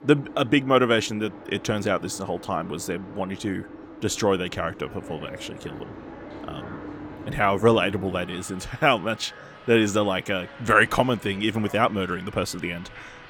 the a big motivation that it turns out this the whole time was they wanting to destroy their character before they actually kill them um and how relatable that is and how much that is the, like a very common thing even without murdering the person at the end